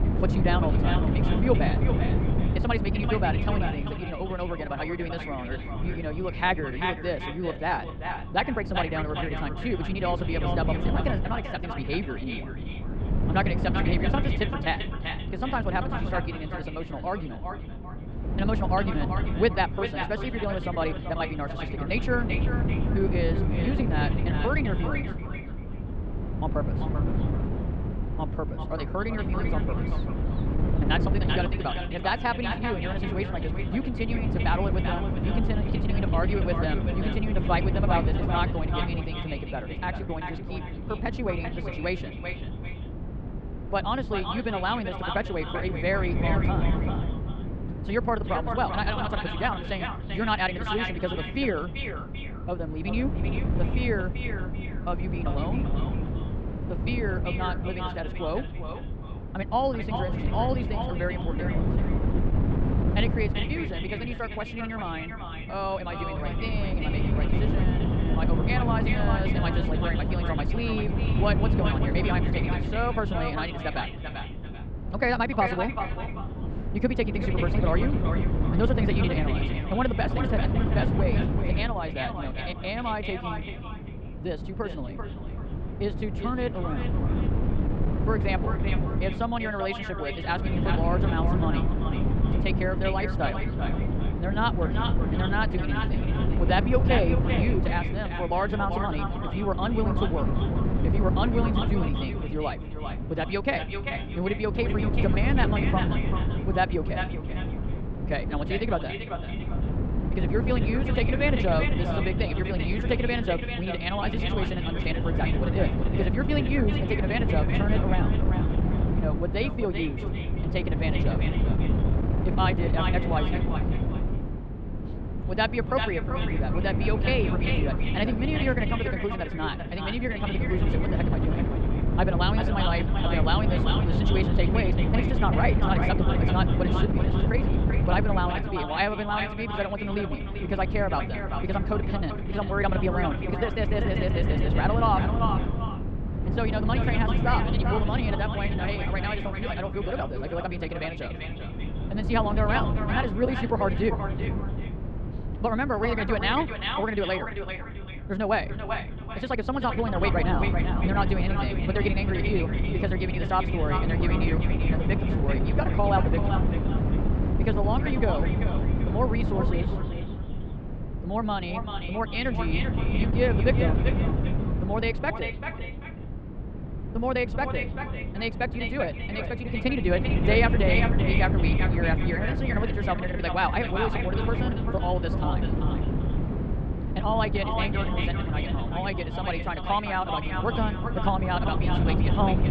and puts you down all the time and makes you feel bad. If somebody's making you feel bad and telling you things that you you know over and over again about how you're doing this wrong or you you know you look haggard or you look this or you look that that can break somebody down over a period of time too but you need to also be able to step up and say I'm not going to I'm not accepting this behavior anymore. I'm not going to accept this behavior and it's not just tit for tat because sometimes what happens is you start getting into this emotional argument. An emotional argument with that person, especially if you're dealing with somebody that might be narcissistic in nature who is using that and hurting your feelings on purpose. On purpose. Are they hurting your feelings on purpose? And that's something that you got to think about. And if that's happening to you and you're in a situation like this, you continuing to battle it with them, you continu- continuing to argue it with them, you continuing to fight with them about this is not going to get anything to make it better. It's actually going to just keep perpetuating the situation. But honestly, you've been allowing this to perpetuate for a very long time so you're part of the problem as well. And I, I don't, I'm not trying to put you down. I'm just saying you're not adding to the solution because of the fear of them leaving you, the fear of you being alone, the fear of not living the status quo. I mean, all of these things are interesting. All of these things are very important to analyze. And it creates confusion because then you start questioning in your mind, Oh, am I doing the right thing? Am I making the right decision? Am I overanalyzing this? Am I just like wearing my feelings on my sleeve? What what's going on here? Maybe I am just taking things so personally and I need to step back. Okay, that might be possible. You could be taking things super personally, but are you? And those are things that you need to analyze. And one of the best things to and one of the best ways to analyze that, you know, a- a- am I taking this too personally? Is to turn it around. For example, if someone you're in a relationship with is asking you for large amounts of money to take care of their lifestyle, and they're not working and they're not doing anything. Would that be okay for you to ask them for large amounts of money if you were unwilling to work? If you were unwilling to do anything with your life? Would that be okay? And would it be okay for you to demand that money from them? Would that be okay? Okay, and I want you to think about that. Because if you're feeling used or taken advantage of, this is a big thing. If you're feeling used or taken advantage of, we need to analyze the situation and understand it for exactly what it is. Because if you're feeling used and taken advantage of, turn it around. You know, would they feel used and taken advantage of if I did F- X, Y, Z? would that be appropriate for me to do that would that be okay for me to do that and i think many of you are going to come to the conclusion that it's not i think many of you are going to come to the conclusion and say what the heck am i doing i've been allowing this in my life i've been allowing this this situation to take place and it's just not right it's not acceptable it's not what it should be this is crazy but I've been allowing it to be. And why have I have been allowing it to be? Because I don't want them to leave me because I care about them because I'm codependent because I'm worried I'm going to be alone because this, this this this this this this this this rattle it off. And so, you know, the money train has to stop and then you pull the money and at that point, you know, hey, right now I just don't feel I don't feel good about this. I feel like I'm being taken advantage of. And then see how long they're around. And that is really super hard to do. But remember, we're either going to do it now or we're going to do it later. There's no way. It's just like if someone's not pulling their weight right now and they're not doing anything, but they're getting angry at you because they're giving you the sob story and they're giving you, you know, the victim story, you've got to call out the victim. Because the longer you go, the more resources, the more money, the more energy you give the victim the more they expect it. The more they expect it. And they expect you to do it. And they expect you to continue to do it day after day, week after week, year after year. And eventually you're going to look at yourself and you're going to be like, wow, I have literally supported this person for all of this time. And all I get is anger and resentment when I get home. All I get is somebody trying to call me out about getting my work done or calling me out about being too late to get home